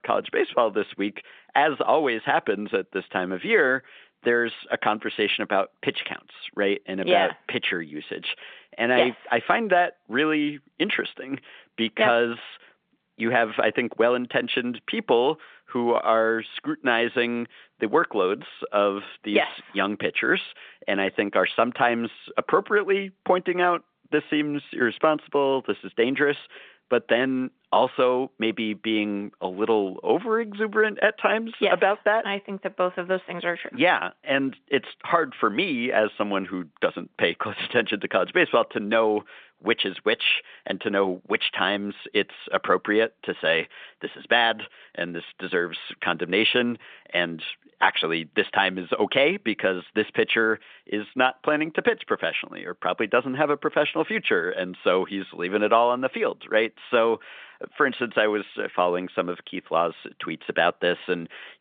college baseball this week, as always happens at this time of year, there's a conversation about pitch counts, right? And about yeah. pitcher usage. And I, yes. I find that really interesting because. Yeah you have i think well-intentioned people who are scrutinizing the workloads of these yes. young pitchers and i think are sometimes appropriately pointing out this seems irresponsible this is dangerous but then also maybe being a little over exuberant at times yes, about that i think that both of those things are true yeah and it's hard for me as someone who doesn't pay close attention to college baseball to know which is which and to know which times it's appropriate to say this is bad and this deserves condemnation and Actually, this time is okay because this pitcher is not planning to pitch professionally or probably doesn't have a professional future. And so he's leaving it all on the field, right? So, for instance, I was following some of Keith Law's tweets about this, and